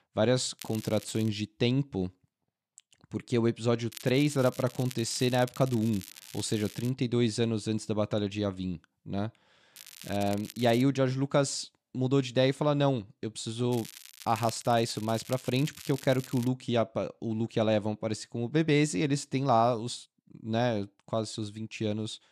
várias contradições de tempo, porque o episódio 3 era para acontecer na época do 1. Ou seja, 32 anos antes da batalha de Yavin, né? Um, e aí o George Lucas mudou de ideia e falou: não, eu preciso arrastar isso mais pra frente, porque eu quero que o Luke e a, o Luke e a Leia vão aparecer como bebês, e eles têm lá os né, quase seus 20 anos